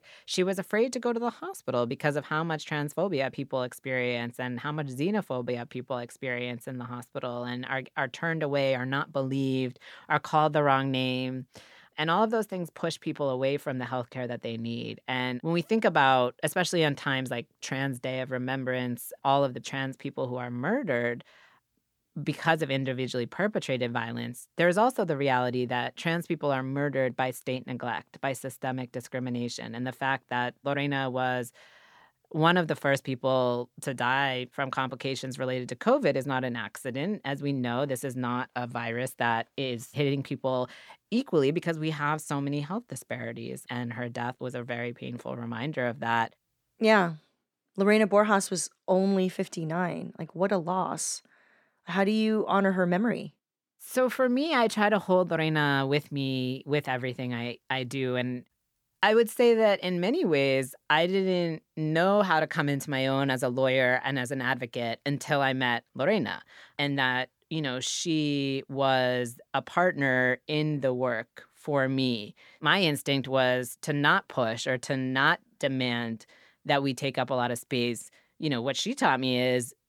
she was afraid to go to the hospital because of how much transphobia people experience and how much xenophobia people experience in the hospital and are are turned away are not believed are called the wrong name and all of those things push people away from the healthcare that they need. And when we think about, especially on times like Trans Day of Remembrance, all of the trans people who are murdered because of individually perpetrated violence, there is also the reality that trans people are murdered by state neglect, by systemic discrimination. And the fact that Lorena was. One of the first people to die from complications related to COVID is not an accident. As we know, this is not a virus that is hitting people equally because we have so many health disparities. And her death was a very painful reminder of that. Yeah. Lorena Borjas was only 59. Like what a loss. How do you honor her memory? So for me, I try to hold Lorena with me with everything I I do and I would say that in many ways, I didn't know how to come into my own as a lawyer and as an advocate until I met Lorena. And that, you know, she was a partner in the work for me. My instinct was to not push or to not demand that we take up a lot of space. You know, what she taught me is